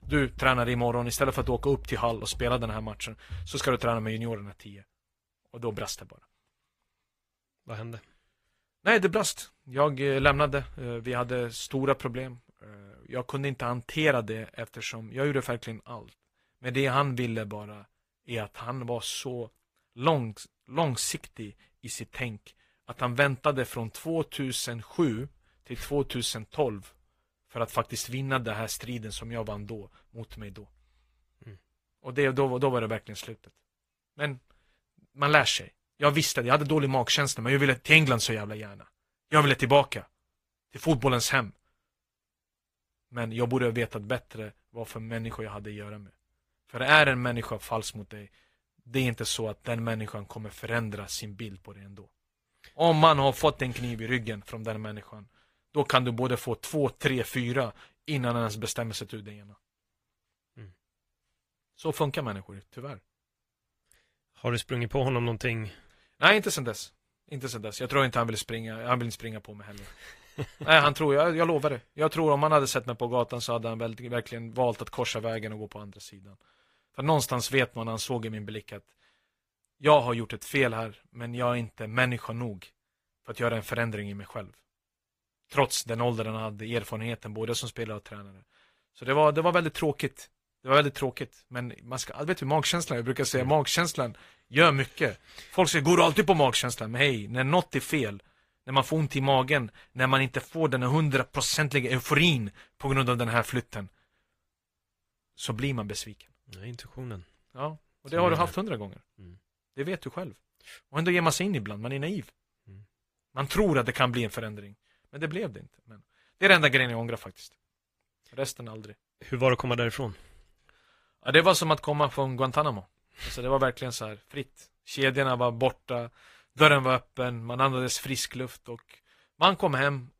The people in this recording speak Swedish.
Du tränar imorgon Istället för att åka upp till hall och spela den här matchen Så ska du träna med juniorerna 10 Och då brast det bara Vad hände? Nej det brast jag lämnade, vi hade stora problem Jag kunde inte hantera det eftersom jag gjorde verkligen allt Men det han ville bara är att han var så långsiktig i sitt tänk Att han väntade från 2007 till 2012 För att faktiskt vinna den här striden som jag vann då, mot mig då mm. Och det, då, då var det verkligen slutet Men man lär sig Jag visste att jag hade dålig magkänsla men jag ville till England så jävla gärna jag ville tillbaka Till fotbollens hem Men jag borde ha vetat bättre Vad för människor jag hade att göra med För är en människa falsk mot dig Det är inte så att den människan kommer förändra sin bild på dig ändå Om man har fått en kniv i ryggen från den människan Då kan du både få två, tre, fyra Innan hans ens bestämmer sig till igen. Mm. Så funkar människor tyvärr Har du sprungit på honom någonting? Nej inte sedan dess inte sådär. Jag tror inte han vill springa han vill inte springa på mig heller. Nej, han tror, jag, jag lovar det. Jag tror om han hade sett mig på gatan så hade han väl, verkligen valt att korsa vägen och gå på andra sidan. För någonstans vet man, han såg i min blick att jag har gjort ett fel här, men jag är inte människa nog för att göra en förändring i mig själv. Trots den ålder han hade, erfarenheten, både som spelare och tränare. Så det var, det var väldigt tråkigt. Det var väldigt tråkigt, men man ska, vet du magkänslan, jag brukar säga mm. magkänslan gör mycket. Folk säger, går alltid på magkänslan, men hej, när något är fel, när man får ont i magen, när man inte får den procentliga euforin på grund av den här flytten. Så blir man besviken. Det intuitionen. Ja, och det så har du haft här. hundra gånger. Mm. Det vet du själv. Och ändå ger man sig in ibland, man är naiv. Mm. Man tror att det kan bli en förändring, men det blev det inte. Men det är det enda grejen jag ångrar faktiskt. Resten är aldrig. Hur var det att komma därifrån? Ja, det var som att komma från Guantanamo. Alltså, det var verkligen så här fritt. Kedjorna var borta, dörren var öppen, man andades frisk luft och man kom hem